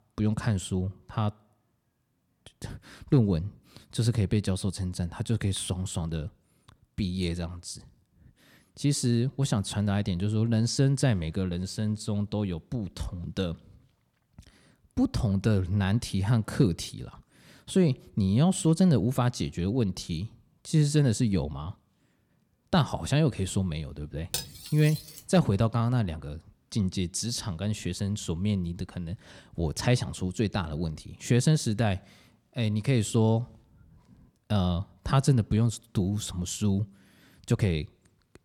不用看书，他论文就是可以被教授称赞，他就可以爽爽的毕业这样子。其实我想传达一点，就是说人生在每个人生中都有不同的不同的难题和课题啦。所以你要说真的无法解决问题，其实真的是有吗？但好像又可以说没有，对不对？因为再回到刚刚那两个境界，职场跟学生所面临的可能，我猜想出最大的问题。学生时代，诶、欸，你可以说，呃，他真的不用读什么书，就可以